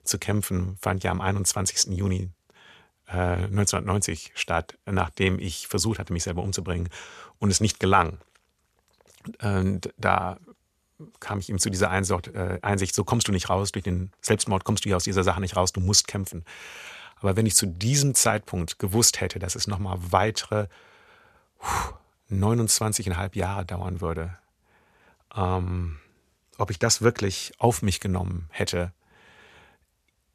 zu kämpfen, fand ja am 21. Juni äh, 1990 statt, nachdem ich versucht hatte, mich selber umzubringen und es nicht gelang. Und da kam ich eben zu dieser Einsicht, äh, Einsicht, so kommst du nicht raus, durch den Selbstmord kommst du aus dieser Sache nicht raus, du musst kämpfen. Aber wenn ich zu diesem Zeitpunkt gewusst hätte, dass es nochmal weitere... Puh, 29,5 Jahre dauern würde. Ähm, ob ich das wirklich auf mich genommen hätte,